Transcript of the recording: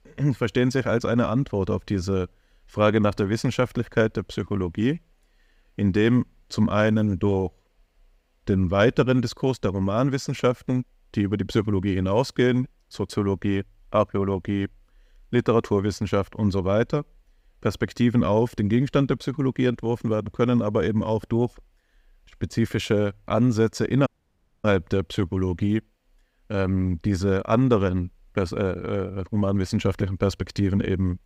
verstehen sich als eine Antwort auf diese Frage nach der Wissenschaftlichkeit der Psychologie, indem zum einen durch den weiteren Diskurs der Romanwissenschaften, die über die Psychologie hinausgehen, Soziologie, Archäologie, Literaturwissenschaft und so weiter, Perspektiven auf den Gegenstand der Psychologie entworfen werden können, aber eben auch durch spezifische Ansätze innerhalb der Psychologie ähm, diese anderen pers- äh, äh, humanwissenschaftlichen Perspektiven eben